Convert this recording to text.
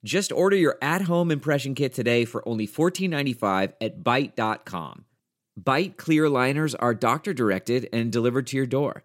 Just order your at home impression kit today for only $14.95 at bite.com. Bite clear liners are doctor directed and delivered to your door.